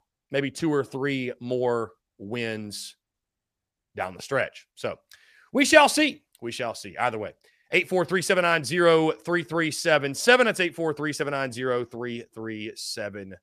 maybe two or three more wins down the stretch. So we shall see. We shall see. Either way, eight four three seven nine zero three three seven seven. That's eight four three